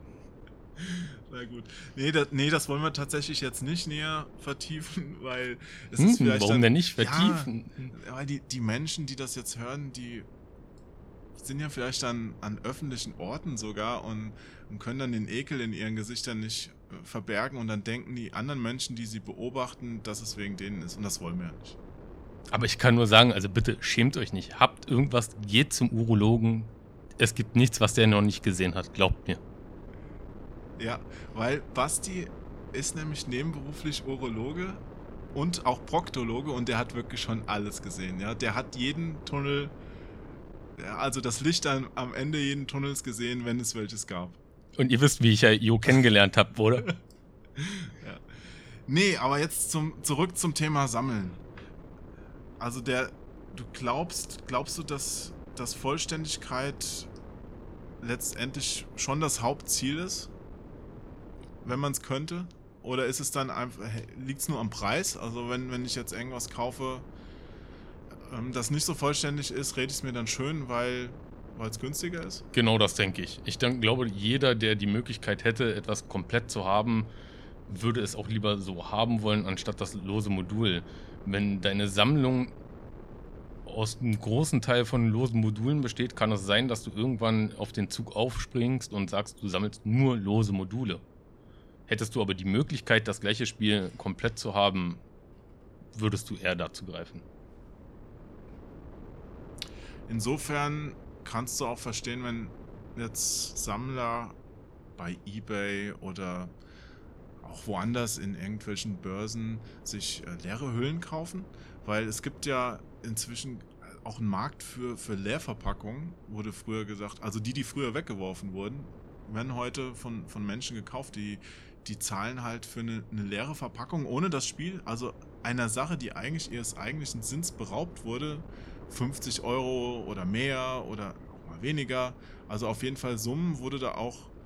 Na gut. Nee das, nee, das wollen wir tatsächlich jetzt nicht näher vertiefen, weil es hm, ist vielleicht warum denn nicht vertiefen? Ja, weil die, die Menschen, die das jetzt hören, die sind ja vielleicht dann an öffentlichen Orten sogar und, und können dann den Ekel in ihren Gesichtern nicht verbergen. Und dann denken die anderen Menschen, die sie beobachten, dass es wegen denen ist. Und das wollen wir ja nicht. Aber ich kann nur sagen, also bitte schämt euch nicht. Habt irgendwas, geht zum Urologen. Es gibt nichts, was der noch nicht gesehen hat. Glaubt mir. Ja, weil Basti ist nämlich nebenberuflich Urologe und auch Proktologe. Und der hat wirklich schon alles gesehen. Ja? Der hat jeden Tunnel... Ja, also das Licht am Ende jeden Tunnels gesehen, wenn es welches gab. Und ihr wisst, wie ich ja Jo kennengelernt habe wurde. <oder? lacht> ja. Nee, aber jetzt zum zurück zum Thema Sammeln. Also der du glaubst, glaubst du, dass das Vollständigkeit letztendlich schon das Hauptziel ist? wenn man es könnte? Oder ist es dann einfach hey, liegt's nur am Preis, also wenn, wenn ich jetzt irgendwas kaufe, das nicht so vollständig ist, rede ich mir dann schön, weil es günstiger ist. Genau das denke ich. Ich denk, glaube, jeder, der die Möglichkeit hätte, etwas komplett zu haben, würde es auch lieber so haben wollen anstatt das lose Modul. Wenn deine Sammlung aus einem großen Teil von losen Modulen besteht, kann es sein, dass du irgendwann auf den Zug aufspringst und sagst, du sammelst nur lose Module. Hättest du aber die Möglichkeit, das gleiche Spiel komplett zu haben, würdest du eher dazu greifen? Insofern kannst du auch verstehen, wenn jetzt Sammler bei Ebay oder auch woanders in irgendwelchen Börsen sich leere Hüllen kaufen, weil es gibt ja inzwischen auch einen Markt für, für Leerverpackungen, wurde früher gesagt. Also die, die früher weggeworfen wurden, werden heute von, von Menschen gekauft. Die, die zahlen halt für eine, eine leere Verpackung ohne das Spiel, also einer Sache, die eigentlich ihres eigentlichen Sinns beraubt wurde. 50 Euro oder mehr oder auch mal weniger. Also auf jeden Fall Summen, wo du da auch